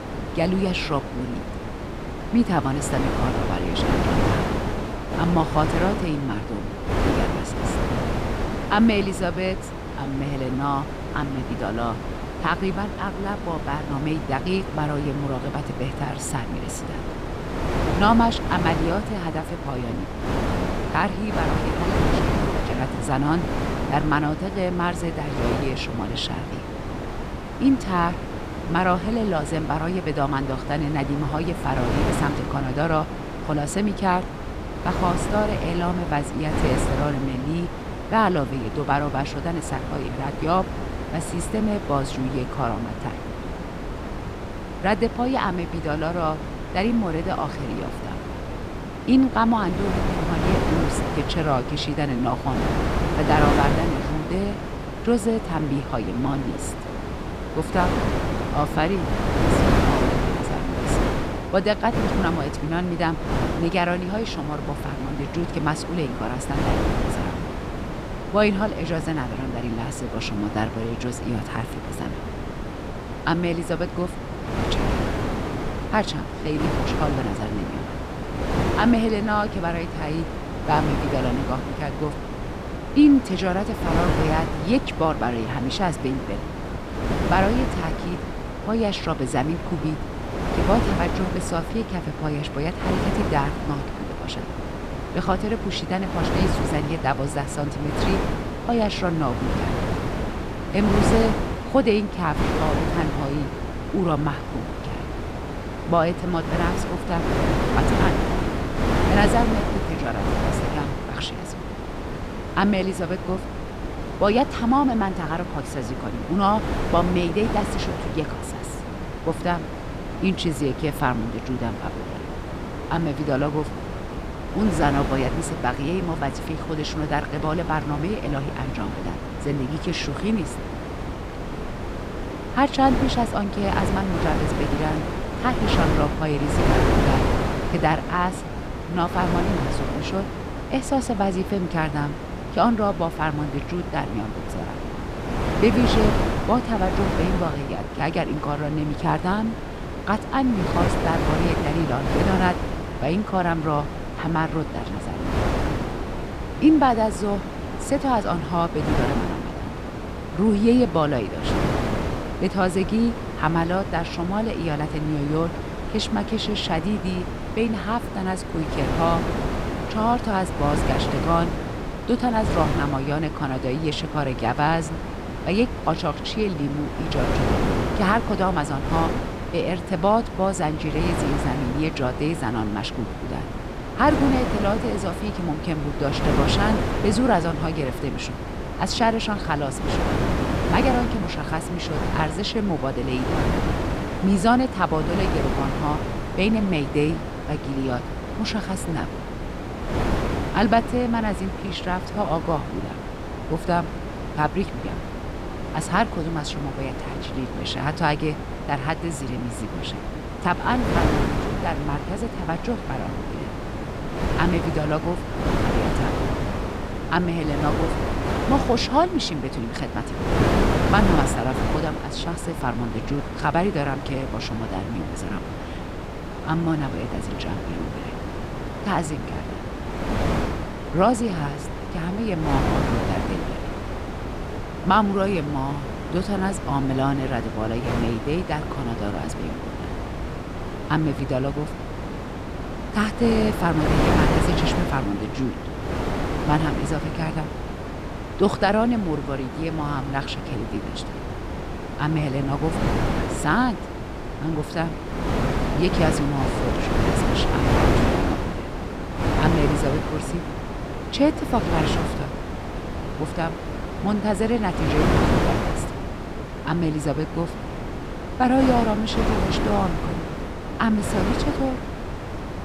گلویش را برید. می توانستم این کار را برایش انجام دهم. اما خاطرات این مردم دیگر بس است. ام الیزابت، ام هلنا، ام ویدالا تقریبا اغلب با برنامه دقیق برای مراقبت بهتر سر می رسیدند. نامش عملیات هدف پایانی بود. طرحی برای حل مشکل مهاجرت زنان در مناطق مرز دریایی شمال شرقی. این طرح مراحل لازم برای به دام انداختن ندیمه های فراری به سمت کانادا را خلاصه می کرد و خواستار اعلام وضعیت استرار ملی به علاوه دو برابر شدن سکهای ردیاب و سیستم بازجویی کارآمدتر بود. رد پای امه بیدالا را در این مورد آخری یافتم. این قم و اندوه پنهانی اوست که چرا کشیدن ناخن و در آوردن روده جز تنبیه های ما نیست. گفتم آفرین بسیار کامل به نظر میرسه. با دقت میخونم و اطمینان میدم نگرانی های شما رو با فرمانده جود که مسئول این کار هستن در میون بذارم. با این حال اجازه ندارم در این لحظه با شما درباره جزئیات حرفی بزنم. اما الیزابت گفت متشکرم. هرچند خیلی خوشحال به نظر نمی آمد. هلنا که برای تایید به عم ویدالا نگاه می گفت این تجارت فرار باید یک بار برای همیشه از بین بره. برای تاکید پایش را به زمین کوبید که با توجه به صافی کف پایش باید حرکتی دردناک بوده باشد. به خاطر پوشیدن پاشنه سوزنی سانتی سانتیمتری پایش را نابود کرده بود. امروزه خود این کفش ها به تنهایی او را محکوم می کرد. با اعتماد به نفس گفتم قطعا به نظر میاد که تجارت دست کم بخشی از اون. امه الیزابت گفت باید تمام منطقه رو پاکسازی کنیم اونا با میده دستشون تو یک کاسه است گفتم این چیزیه که فرمانده جودم قبول داره اما ویدالا گفت اون زنا باید مثل بقیه ما وظیفه خودشون رو در قبال برنامه الهی انجام بدن زندگی که شوخی نیست هر چند پیش از آنکه از من مجوز بگیرند طرحشان را پای ریزی کرده بودند که در اصل نافرمانی محسوب میشد احساس وظیفه می کردم. که آن را با فرمانده جود در میان بگذارم. به ویژه با توجه به این واقعیت که اگر این کار را نمی کردم قطعا می خواست درباره دلیل آن بداند و این کارم را تمرد در نظر می گرفت. این بعد از ظهر سه تا از آنها به دیدار من آمدند. روحیه بالایی داشتند. به تازگی حملات در شمال ایالت نیویورک کشمکش شدیدی بین هفت تن از کویکرها، چهار تا از بازگشتگان دو تن از راهنمایان کانادایی شکار گوزن و یک قاچاقچی لیمو ایجاد شده بود که هر کدام از آنها به ارتباط با زنجیره زیرزمینی جاده زنان مشکوک بودند. هر گونه اطلاعات اضافی که ممکن بود داشته باشند به زور از آنها گرفته می شد. از شهرشان خلاص می شدند. مگر آنکه مشخص می شد ارزش مبادله ای دارند. میزان تبادل گروگانها بین میدی و گیلیاد مشخص نبود. البته من از این پیشرفت ها آگاه بودم. گفتم تبریک میگم. از هر کدوم از شما باید تجلیل بشه حتی اگه در حد زیر میزی باشه. طبعا فرمانده جود در مرکز توجه قرار میگیره. امه ویدالا گفت طبیعتا. امه هلنا گفت ما خوشحال میشیم بتونیم خدمتی بکنیم. من هم از طرف خودم از شخص فرمانده جود خبری دارم که با شما در میون بذارم. اما نباید از این جمع بیرون بره. تعظیم کردن. رازی هست که همه ما آن را در دل داریم. مامورای ما دو تن از عاملان رد بالای میدی در کانادا را از بین بردن. اما ویدالا گفت تحت فرماندهی مرکز چشم فرمانده جود. من هم اضافه کردم. دختران مرواریدی ما هم نقش کلیدی داشتن. اما هلنا گفت احسنت. من گفتم یکی از اونها فوت شده اسمش ام آدریانا بوده. ام الیزابت پرسید چه اتفاقی براش افتاد؟ گفتم منتظر نتیجه تحقیقات هستیم. اما الیزابت گفت برای آرامش روحش دعا میکنیم. اما سالی چطور؟